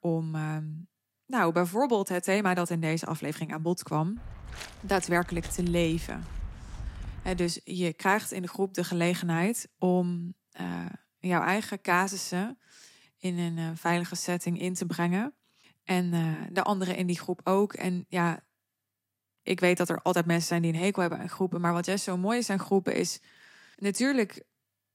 om, uh, nou bijvoorbeeld het thema dat in deze aflevering aan bod kwam. Daadwerkelijk te leven. En dus je krijgt in de groep de gelegenheid om uh, jouw eigen casussen in een veilige setting in te brengen. En uh, de anderen in die groep ook. En ja, ik weet dat er altijd mensen zijn die een hekel hebben aan groepen. Maar wat juist zo mooi is aan groepen is. Natuurlijk